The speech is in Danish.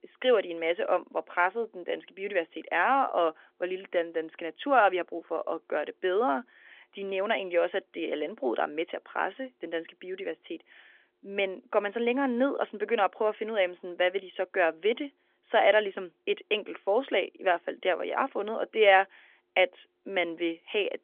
skriver de en masse om, hvor presset den danske biodiversitet er, og hvor lille den danske natur er, og vi har brug for at gøre det bedre. De nævner egentlig også, at det er landbrug, der er med til at presse den danske biodiversitet. Men går man så længere ned og begynder at prøve at finde ud af, dem, sådan, hvad vil de så gøre ved det, så er der ligesom et enkelt forslag, i hvert fald der, hvor jeg har fundet, og det er, at man vil have, at